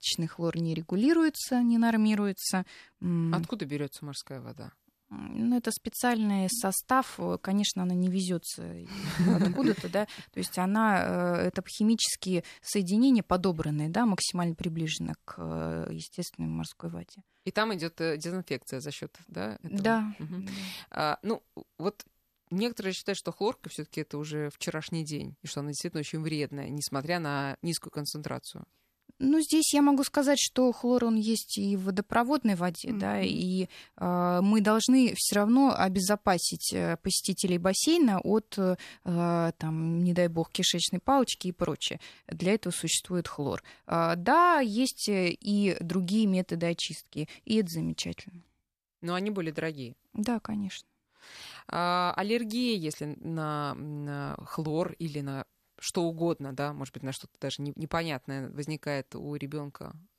хлор не регулируется, не нормируется. Откуда берется морская вода? Ну, это специальный состав, конечно, она не везется откуда-то, да. То есть она, это химические соединения, подобранные, да, максимально приближены к естественной морской воде. И там идет дезинфекция за счет, да, Этого. Да. Угу. А, ну, вот Некоторые считают, что хлорка все-таки это уже вчерашний день, и что она действительно очень вредная, несмотря на низкую концентрацию. Ну, здесь я могу сказать, что хлор он есть и в водопроводной воде, mm-hmm. да, и э, мы должны все равно обезопасить посетителей бассейна от, э, там, не дай бог, кишечной палочки и прочее. Для этого существует хлор. Э, да, есть и другие методы очистки, и это замечательно. Но они более дорогие? Да, конечно. Аллергия, если на, на хлор или на что угодно, да, может быть на что-то даже непонятное возникает у ребенка,